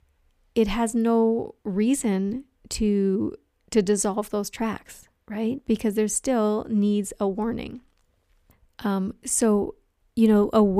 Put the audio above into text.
it has no reason to to dissolve those tracks, right? Because there still needs a warning. Um, so you know, a